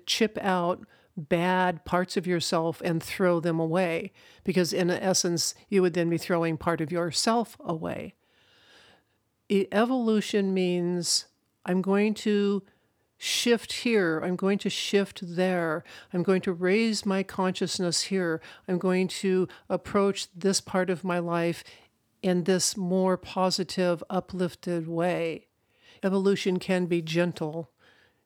chip out Bad parts of yourself and throw them away because, in essence, you would then be throwing part of yourself away. Evolution means I'm going to shift here, I'm going to shift there, I'm going to raise my consciousness here, I'm going to approach this part of my life in this more positive, uplifted way. Evolution can be gentle.